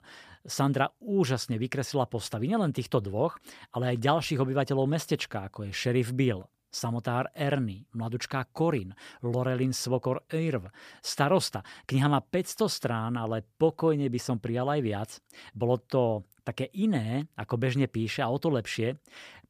Sandra úžasne vykreslila postavy nielen týchto dvoch, ale aj ďalších obyvateľov mestečka, ako je šerif Bill. Samotár Erny, mladučká Korin, Lorelin Svokor Irv, starosta. Kniha má 500 strán, ale pokojne by som prijal aj viac. Bolo to také iné, ako bežne píše a o to lepšie.